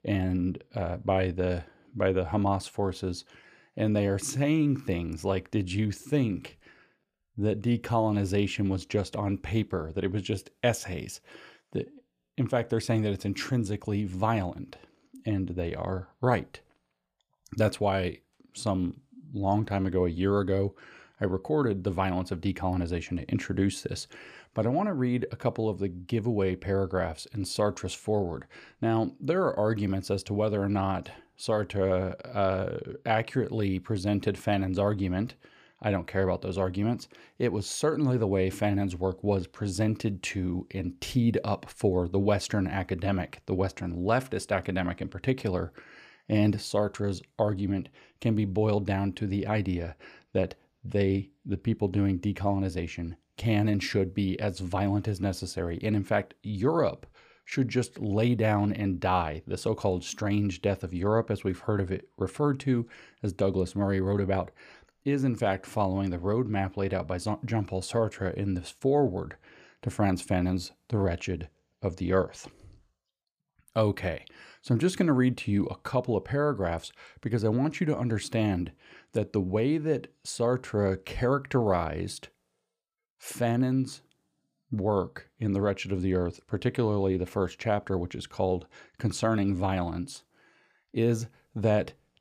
And uh, by the by the Hamas forces, and they are saying things like, "Did you think that decolonization was just on paper? That it was just essays? That in fact, they're saying that it's intrinsically violent, and they are right. That's why some long time ago, a year ago." I recorded the violence of decolonization to introduce this, but I want to read a couple of the giveaway paragraphs in Sartre's forward. Now there are arguments as to whether or not Sartre uh, accurately presented Fanon's argument. I don't care about those arguments. It was certainly the way Fanon's work was presented to and teed up for the Western academic, the Western leftist academic in particular. And Sartre's argument can be boiled down to the idea that. They, the people doing decolonization, can and should be as violent as necessary. And in fact, Europe should just lay down and die. The so called strange death of Europe, as we've heard of it referred to, as Douglas Murray wrote about, is in fact following the roadmap laid out by Jean Paul Sartre in this foreword to Franz Fanon's The Wretched of the Earth. Okay, so I'm just going to read to you a couple of paragraphs because I want you to understand that the way that Sartre characterized Fanon's work in The Wretched of the Earth, particularly the first chapter, which is called Concerning Violence, is that